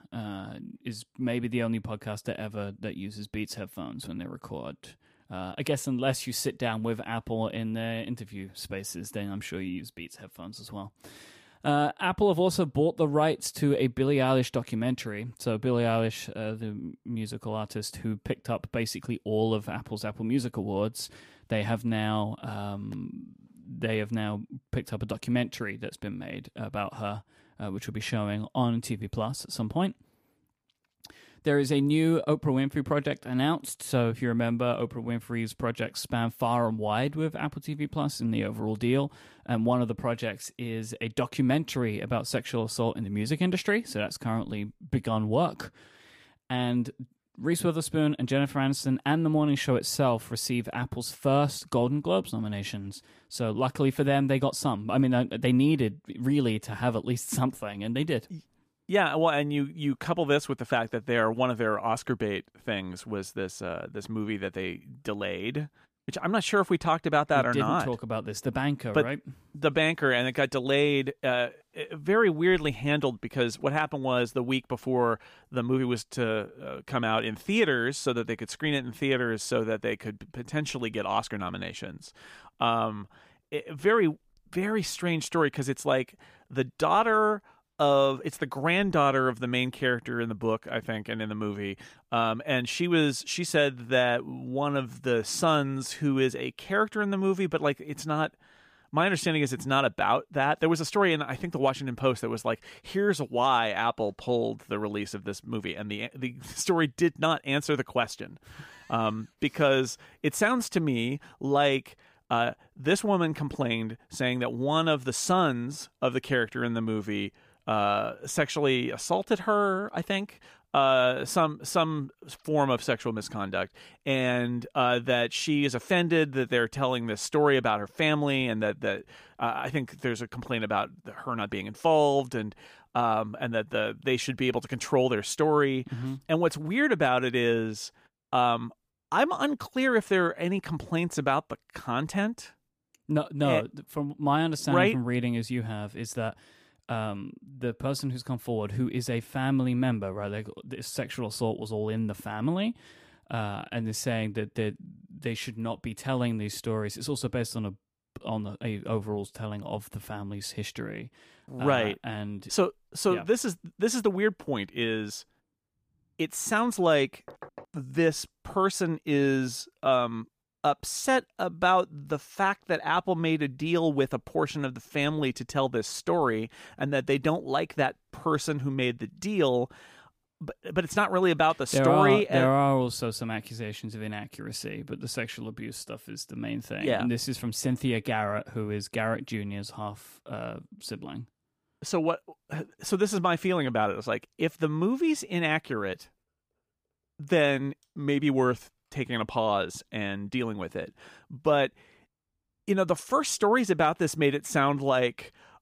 is maybe the only podcaster ever that uses Beats headphones when they record. Uh, I guess, unless you sit down with Apple in their interview spaces, then I'm sure you use Beats headphones as well. Uh, Apple have also bought the rights to a Billie Eilish documentary. So, Billie Eilish, uh, the musical artist who picked up basically all of Apple's Apple Music Awards, they have now, um, they have now picked up a documentary that's been made about her, uh, which will be showing on TV Plus at some point. There is a new Oprah Winfrey project announced. So, if you remember, Oprah Winfrey's projects span far and wide with Apple TV Plus in the overall deal. And one of the projects is a documentary about sexual assault in the music industry. So, that's currently begun work. And Reese Witherspoon and Jennifer Aniston and the morning show itself receive Apple's first Golden Globes nominations. So, luckily for them, they got some. I mean, they needed really to have at least something, and they did. Yeah, well, and you you couple this with the fact that their one of their Oscar bait things was this uh, this movie that they delayed, which I'm not sure if we talked about that we or didn't not. Talk about this, The Banker, but right? The Banker, and it got delayed, uh, it very weirdly handled. Because what happened was the week before the movie was to uh, come out in theaters, so that they could screen it in theaters, so that they could potentially get Oscar nominations. Um, it, very very strange story because it's like the daughter. Of it's the granddaughter of the main character in the book, I think, and in the movie. Um, And she was, she said that one of the sons, who is a character in the movie, but like it's not. My understanding is it's not about that. There was a story in I think the Washington Post that was like, "Here's why Apple pulled the release of this movie." And the the story did not answer the question, Um, because it sounds to me like uh, this woman complained saying that one of the sons of the character in the movie. Uh, sexually assaulted her, I think. Uh, some some form of sexual misconduct, and uh, that she is offended that they're telling this story about her family, and that that uh, I think there's a complaint about her not being involved, and um, and that the they should be able to control their story. Mm-hmm. And what's weird about it is, um, I'm unclear if there are any complaints about the content. No, no. It, from my understanding, right? from reading as you have, is that. Um, the person who's come forward, who is a family member, right? Like this sexual assault was all in the family, uh, and they're saying that they, they should not be telling these stories. It's also based on a on a, a overall telling of the family's history, right? Uh, and so, so yeah. this is this is the weird point: is it sounds like this person is. Um, Upset about the fact that Apple made a deal with a portion of the family to tell this story and that they don't like that person who made the deal. But, but it's not really about the there story. Are, and... There are also some accusations of inaccuracy, but the sexual abuse stuff is the main thing. Yeah. And this is from Cynthia Garrett, who is Garrett Jr.'s half uh, sibling. So, what, so this is my feeling about it. It's like if the movie's inaccurate, then maybe worth. Taking a pause and dealing with it. But, you know, the first stories about this made it sound like,